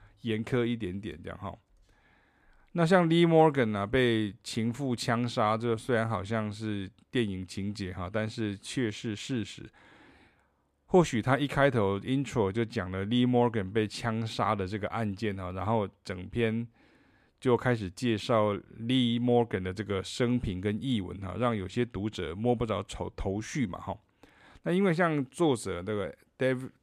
严苛一点点这样哈。那像 Lee Morgan 啊，被情妇枪杀，这虽然好像是电影情节哈，但是却是事实。或许他一开头 intro 就讲了 Lee Morgan 被枪杀的这个案件哈，然后整篇。就开始介绍 Lee Morgan 的这个生平跟译文哈、啊，让有些读者摸不着头头绪嘛哈。那因为像作者那个